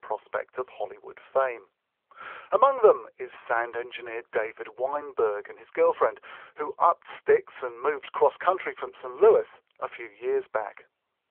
prospect of hollywood fame among them is sound engineer david weinberg and his girlfriend who upped sticks and moved cross country from st louis a few years back